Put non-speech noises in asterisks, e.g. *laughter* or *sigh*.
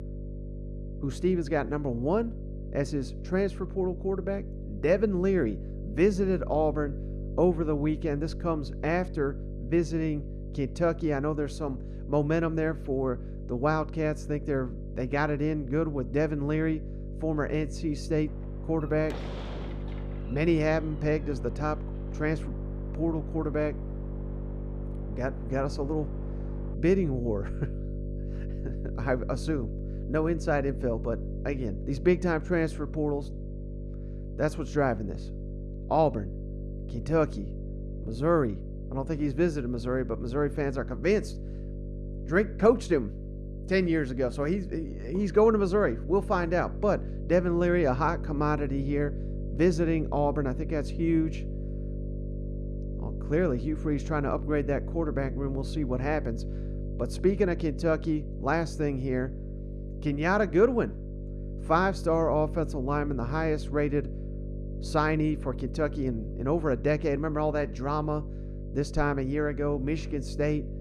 who Stevens got number one as his transfer portal quarterback? Devin Leary visited Auburn over the weekend. This comes after visiting Kentucky. I know there's some momentum there for the Wildcats. Think they're they got it in good with Devin Leary, former NC State quarterback. Many have him pegged as the top transfer portal quarterback. We got got us a little bidding war. *laughs* I assume no inside info, but again, these big time transfer portals—that's what's driving this. Auburn, Kentucky, Missouri. I don't think he's visited Missouri, but Missouri fans are convinced Drake coached him ten years ago, so he's he's going to Missouri. We'll find out. But Devin Leary, a hot commodity here. Visiting Auburn. I think that's huge. Oh, well, clearly Hugh Free's trying to upgrade that quarterback room. We'll see what happens. But speaking of Kentucky, last thing here, Kenyatta Goodwin. Five star offensive lineman, the highest rated signee for Kentucky in, in over a decade. Remember all that drama this time a year ago? Michigan State,